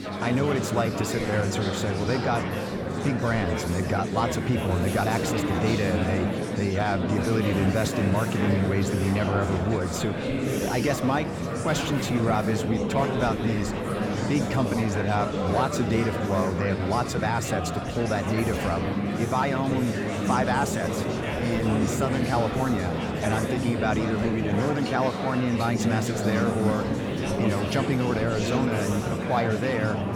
I know what it's like to sit there and sort of say, "Well, they've got big brands, and they've got lots of people, and they've got access to data, and they they have the ability to invest in marketing in ways that we never ever would." So, I guess my question to you, Rob, is: We've talked about these big companies that have lots of data flow; they have lots of assets to pull that data from. If I own five assets, in Southern California, and I'm thinking about either moving to Northern California and buying some assets there, or, you know, jumping over to Arizona and acquire there,